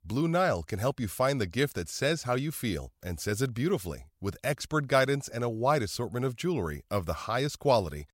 Blue Nile can help you find the gift that says how you feel and says it beautifully with expert guidance and a wide assortment of jewelry of the highest quality